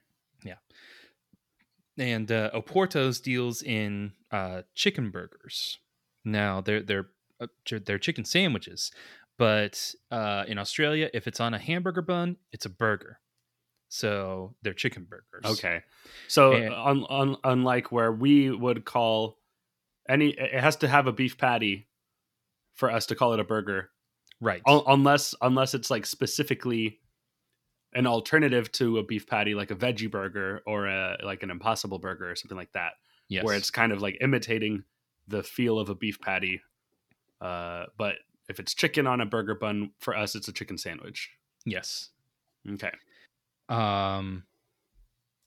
Yeah. And uh, Oporto's deals in uh, chicken burgers. Now, they're, they're, uh, they're chicken sandwiches, but uh, in Australia, if it's on a hamburger bun, it's a burger. So they're chicken burgers. Okay. So and, on, on, unlike where we would call. Any, it has to have a beef patty for us to call it a burger right U- unless unless it's like specifically an alternative to a beef patty like a veggie burger or a like an impossible burger or something like that yes. where it's kind of like imitating the feel of a beef patty uh, but if it's chicken on a burger bun for us it's a chicken sandwich yes okay um